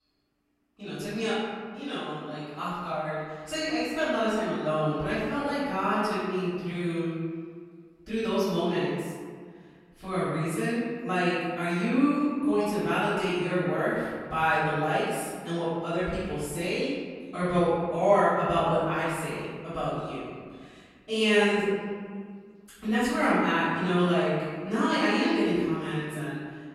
you know took me up you know like off guard because I, I spent a lot of time alone but i felt like god took me through through those moments for a reason like are you going to validate your worth by the likes and what other people say or about or about what i say about you and and that's where I'm at, you know, like now I, I am getting comments and,